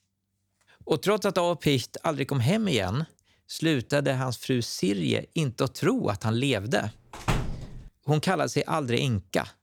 Och trots att A. och Picht aldrig kom hem igen slutade hans fru Sirje inte att tro att han levde. Hon kallade sig aldrig änka.